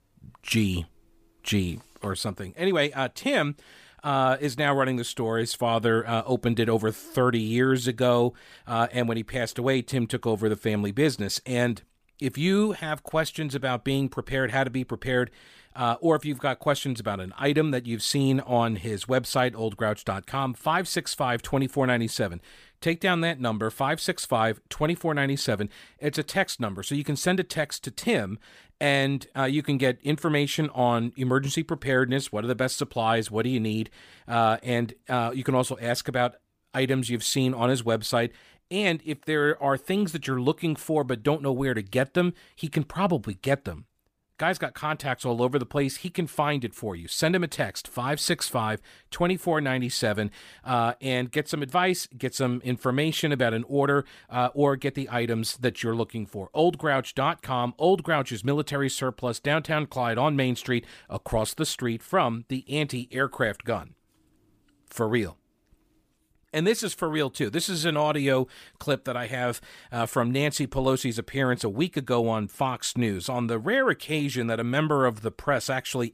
G, G or something. Anyway, uh, Tim. Uh, is now running the store. His father uh, opened it over 30 years ago. Uh, and when he passed away, Tim took over the family business. And if you have questions about being prepared, how to be prepared, uh, or if you've got questions about an item that you've seen on his website, oldgrouch.com, 565 2497. Take down that number, 565 2497. It's a text number. So you can send a text to Tim and uh, you can get information on emergency preparedness. What are the best supplies? What do you need? Uh, and uh, you can also ask about items you've seen on his website and if there are things that you're looking for but don't know where to get them he can probably get them. Guy's got contacts all over the place, he can find it for you. Send him a text 565-2497 uh, and get some advice, get some information about an order uh, or get the items that you're looking for. Oldgrouch.com. Old Grouch's military surplus downtown Clyde on Main Street across the street from the anti-aircraft gun. For real. And this is for real, too. This is an audio clip that I have uh, from Nancy Pelosi's appearance a week ago on Fox News. On the rare occasion that a member of the press actually